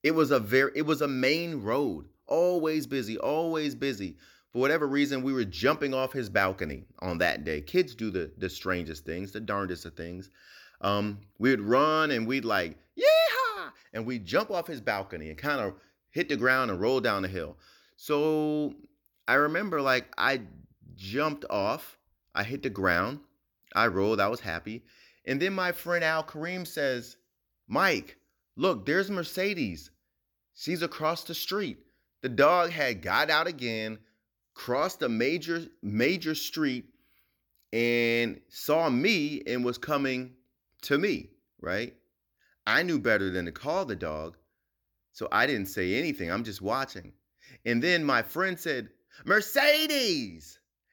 it was a very it was a main road, always busy, always busy. For whatever reason, we were jumping off his balcony on that day. Kids do the the strangest things, the darndest of things. Um, we'd run and we'd like, yeah, and we'd jump off his balcony and kind of hit the ground and roll down the hill. So I remember like I jumped off, I hit the ground, I rolled, I was happy. And then my friend Al Kareem says, Mike, look, there's Mercedes. She's across the street. The dog had got out again, crossed a major, major street and saw me and was coming, to me, right? I knew better than to call the dog. So I didn't say anything. I'm just watching. And then my friend said, Mercedes.